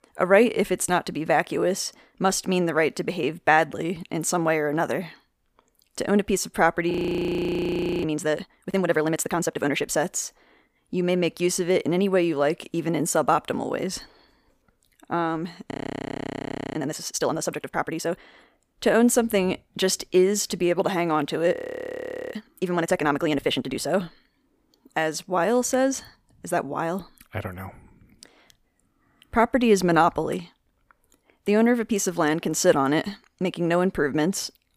A right, if it's not to be vacuous, must mean the right to behave badly in some way or another. To own a piece of property means that, within whatever limits the concept of ownership sets, you may make use of it in any way you like, even in suboptimal ways. Um, and then this is still on the subject of property. So, to own something just is to be able to hang on to it, even when it's economically inefficient to do so. As Weil says Is that Weil? I don't know. Property is monopoly. The owner of a piece of land can sit on it, making no improvements,